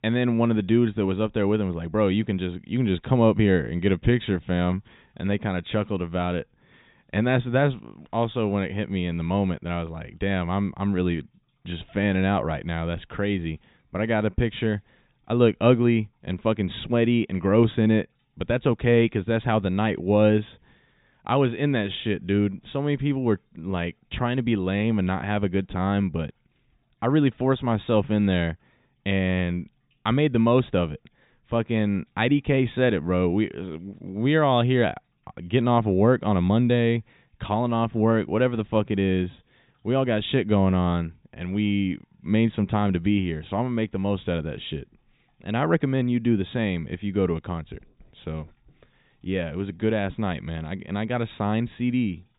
and then one of the dudes that was up there with him was like bro you can just you can just come up here and get a picture fam and they kind of chuckled about it and that's that's also when it hit me in the moment that i was like damn i'm i'm really just fanning out right now that's crazy but i got a picture i look ugly and fucking sweaty and gross in it but that's okay cuz that's how the night was I was in that shit, dude. so many people were like trying to be lame and not have a good time, but I really forced myself in there, and I made the most of it fucking i d k said it bro we we are all here getting off of work on a Monday, calling off work, whatever the fuck it is. We all got shit going on, and we made some time to be here, so i'm gonna make the most out of that shit and I recommend you do the same if you go to a concert so yeah, it was a good ass night, man. I and I got a signed CD